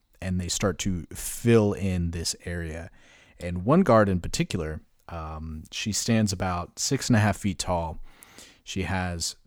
and they start to fill in this area. And one guard in particular, um, she stands about six and a half feet tall. She has